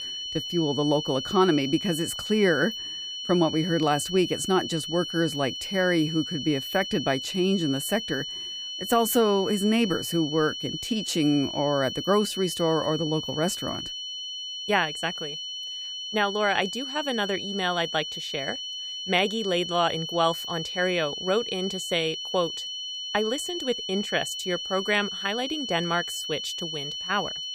to fuel the local economy, because it's clear from what we heard last week, it's not just workers like Terry who could be affected by change in the sector, it's also his neighbors who work in teaching or at the grocery store or the local restaurant. Yeah, exactly. Now, Laura, I do have another email I'd like to share. Maggie Laidlaw in Guelph, Ontario, wrote in to say, quote, I listened with interest to your program highlighting Denmark's switch to wind power.